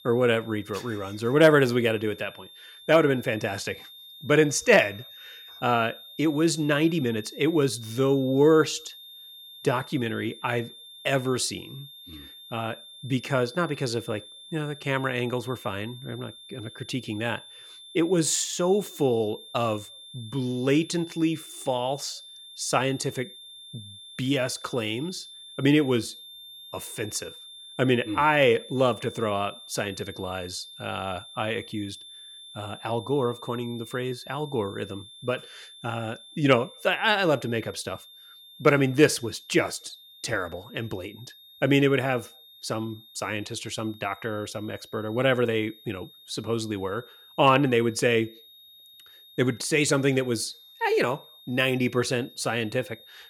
or whatever reruns or whatever it is we got to do at that point. That would have been fantastic, but instead, uh, it was ninety minutes. It was the worst documentary I've ever seen mm. uh, because not because of like. You know, the camera angles were fine. I'm not, I'm not critiquing that. It was so full of blatantly false scientific BS claims. I mean, it was offensive. I mean, mm. I love to throw out scientific lies. Uh, I accused uh, Al Gore of coining the phrase algorithm, but, uh, you know, th- I love to make up stuff. But I mean, this was just terrible and blatant. I mean, it would have. Some scientist or some doctor or some expert or whatever they you know supposedly were on, and they would say, they would say something that was eh, you know ninety percent scientific.